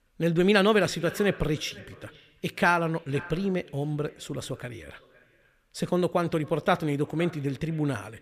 Nel 2009 la situazione precipita e calano le prime ombre sulla sua carriera. Secondo quanto riportato nei documenti del Tribunale